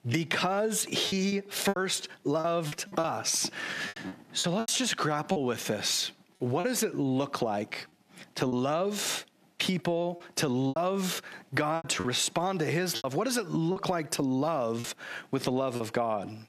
because he first loved us. So let's just grapple with this. What does it look like to love people, to love God, to respond to his love? What does it look like to love with the love of God?